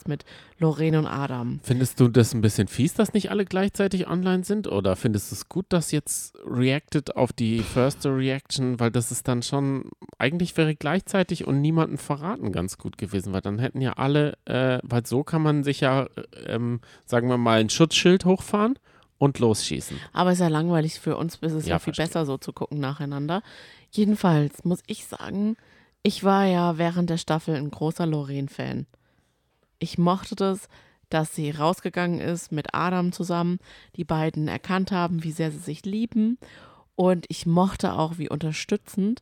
mit Lorraine und Adam. Findest du das ein bisschen fies, dass nicht alle gleichzeitig online sind oder findest du es gut, dass jetzt reacted auf die first reaction, weil das ist dann schon eigentlich wäre gleichzeitig und niemanden verraten ganz gut gewesen, weil dann hätten ja alle, äh, weil so kann man sich ja, ähm, sagen wir mal, ein Schutzschild hochfahren und losschießen. Aber es ist ja langweilig für uns, ist es ja, ja viel verstehe. besser, so zu gucken nacheinander. Jedenfalls muss ich sagen, ich war ja während der Staffel ein großer Lorraine-Fan. Ich mochte das, dass sie rausgegangen ist mit Adam zusammen, die beiden erkannt haben, wie sehr sie sich lieben, und ich mochte auch, wie unterstützend